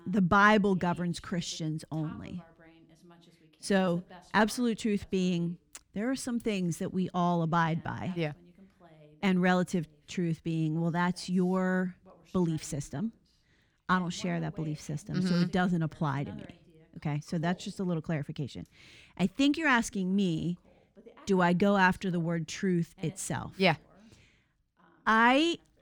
the Bible governs Christians only. So, absolute truth being, there are some things that we all abide by. Yeah. And relative truth being, well, that's your belief system. I don't share that belief system. Mm-hmm. So, it doesn't apply to me. Okay. So, that's just a little clarification. I think you're asking me, do I go after the word truth itself? Yeah. I